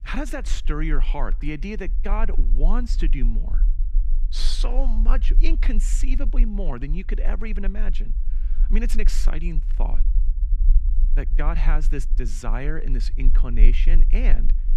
that stir your heart? The idea that God wants to do more, so much, inconceivably more than you could ever even imagine. I mean, it's an exciting thought. That God has this desire and this inclination, and